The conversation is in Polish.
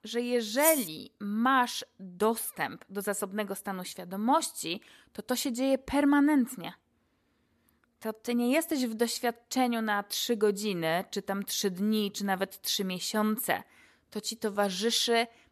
że jeżeli masz dostęp do zasobnego stanu świadomości, to to się dzieje permanentnie. To ty nie jesteś w doświadczeniu na trzy godziny, czy tam trzy dni, czy nawet trzy miesiące. To ci towarzyszy